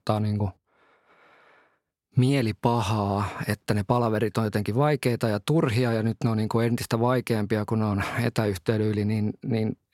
niin kuin mielipahaa. Että ne palaverit on jotenkin vaikeita ja turhia. Ja nyt ne on niin kuin entistä vaikeampia, kun ne on etäyhteyli. Niin, niin